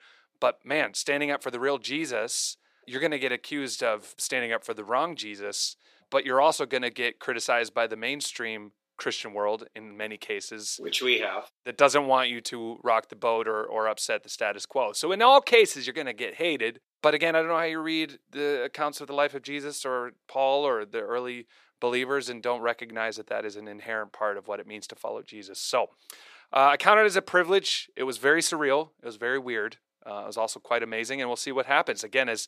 But man, standing up for the real Jesus, you're going to get accused of standing up for the wrong Jesus. But you're also going to get criticized by the mainstream Christian world in many cases, which we have that doesn't want you to rock the boat or, or upset the status quo. So in all cases, you're going to get hated. But again, I don't know how you read the accounts of the life of Jesus or Paul or the early believers and don't recognize that that is an inherent part of what it means to follow Jesus. So uh, I count it as a privilege. It was very surreal. It was very weird. Uh, it was also quite amazing. And we'll see what happens. Again, as